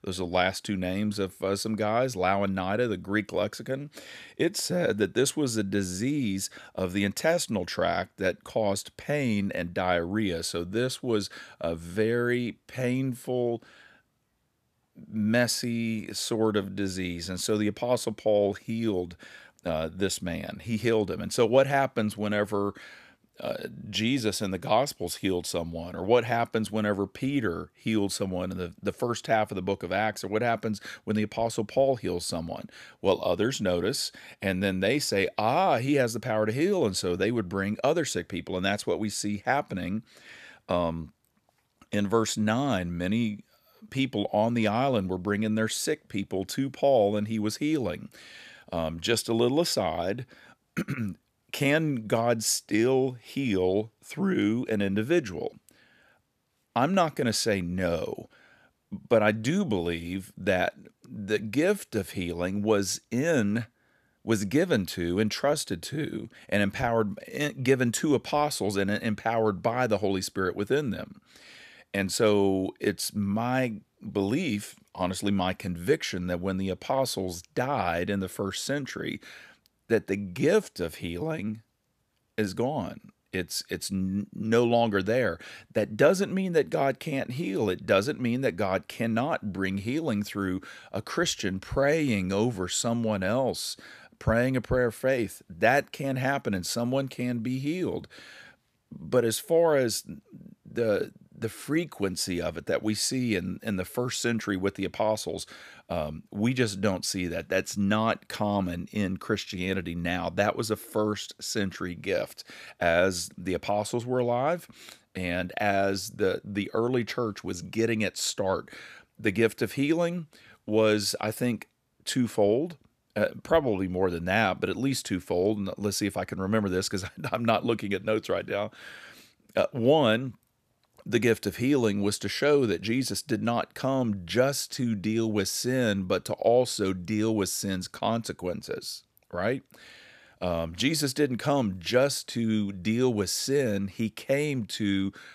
those are the last two names of uh, some guys, nida the Greek lexicon, it said that this was a disease of the intestinal tract that caused pain and diarrhea, so this was a very painful messy sort of disease, and so the apostle Paul healed. Uh, this man. He healed him. And so, what happens whenever uh, Jesus in the Gospels healed someone? Or what happens whenever Peter healed someone in the, the first half of the book of Acts? Or what happens when the Apostle Paul heals someone? Well, others notice and then they say, Ah, he has the power to heal. And so, they would bring other sick people. And that's what we see happening um, in verse 9. Many people on the island were bringing their sick people to Paul and he was healing. Um, just a little aside can god still heal through an individual i'm not going to say no but i do believe that the gift of healing was in was given to and trusted to and empowered given to apostles and empowered by the holy spirit within them and so it's my belief honestly my conviction that when the apostles died in the first century that the gift of healing is gone it's it's n- no longer there that doesn't mean that god can't heal it doesn't mean that god cannot bring healing through a christian praying over someone else praying a prayer of faith that can happen and someone can be healed but, as far as the the frequency of it that we see in in the first century with the apostles, um, we just don't see that. That's not common in Christianity now. That was a first century gift. as the apostles were alive, and as the the early church was getting its start, the gift of healing was, I think, twofold. Uh, probably more than that, but at least twofold, and let's see if I can remember this because I'm not looking at notes right now. Uh, one, the gift of healing was to show that Jesus did not come just to deal with sin, but to also deal with sin's consequences, right? Um, Jesus didn't come just to deal with sin. He came to